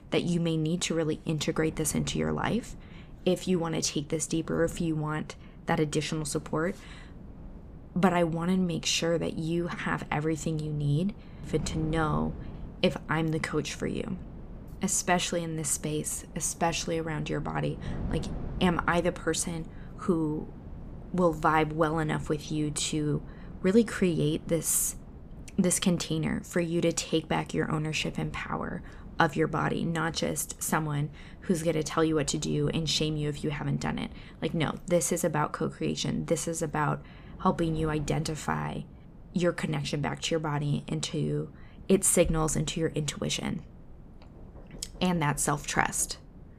that you may need to really integrate this into your life if you want to take this deeper if you want that additional support but I want to make sure that you have everything you need, and to know if I'm the coach for you, especially in this space, especially around your body. Like, am I the person who will vibe well enough with you to really create this this container for you to take back your ownership and power of your body? Not just someone who's going to tell you what to do and shame you if you haven't done it. Like, no, this is about co creation. This is about Helping you identify your connection back to your body and to its signals into your intuition and that self trust.